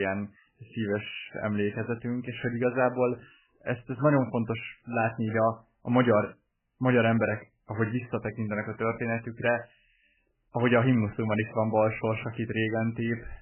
szíves emlékezetünk, és hogy igazából ezt ez nagyon fontos látni így a, a magyar, magyar, emberek, ahogy visszatekintenek a történetükre, ahogy a himnuszumban is van balsors, akit régen tép,